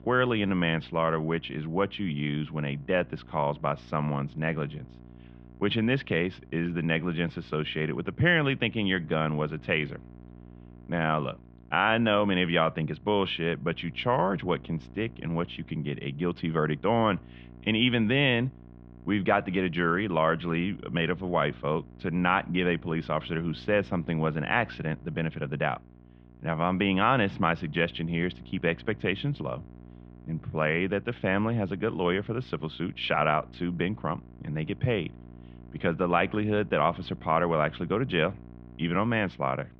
into manslaughter, which is what you use when a death is caused by someone's negligence. Which in this case is the negligence associated with apparently thinking your gun was a taser. Now look. I know many of y'all think it's bullshit, but you charge what can stick and what you can get a guilty verdict on. And even then, we've got to get a jury, largely made up of white folk, to not give a police officer who says something was an accident the benefit of the doubt. Now, if I'm being honest, my suggestion here is to keep expectations low and play that the family has a good lawyer for the civil suit. Shout out to Ben Crump and they get paid because the likelihood that Officer Potter will actually go to jail, even on manslaughter,